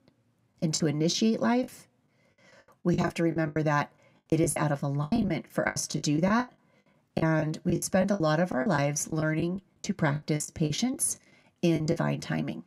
and to initiate life. We have to remember that it is out of alignment for us to do that. And we spend a lot of our lives learning to practice patience in divine timing.